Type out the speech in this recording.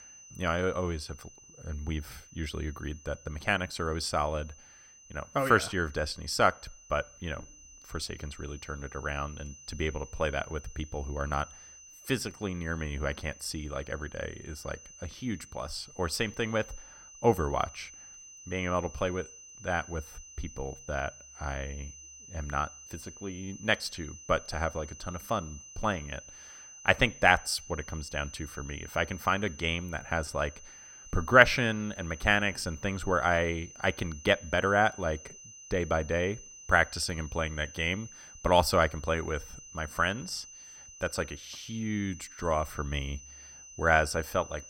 know, I always have, and we've usually agreed that the mechanics are always solid. You know, oh, first yeah. year of Destiny sucked, but, you know, Forsaken's really turned it around. And to be able to play that with people who are not physically near me, who I can't see like every day, is like a huge plus. Or same thing with Overwatch being able to play with that with people that i am not physically next to but to have like a ton of fun playing it i think that's what it comes down to for me if i can find a game that has like progression and mechanics and things where i i can get better at like day by day practicing and playing that game but also i can play it with my friends that's like a huge draw for me whereas i felt like